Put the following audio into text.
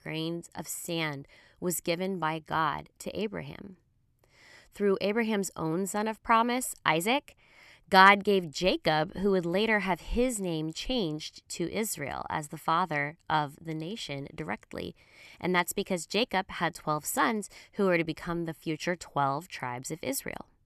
of sand was given by God to Abraham. Through Abraham's own son of promise, Isaac, God gave Jacob, who would later have his name changed to Israel as the father of the nation directly. And that's because Jacob had 12 sons who were to become the future 12 tribes of Israel.